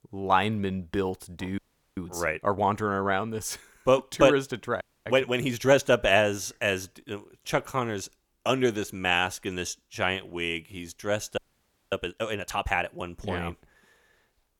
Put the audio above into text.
Lineman built dudes, right, are wandering around this but tourist but attraction. When when he's dressed up as as Chuck Connors under this mask in this giant wig, he's dressed up as oh, in a top hat at one point.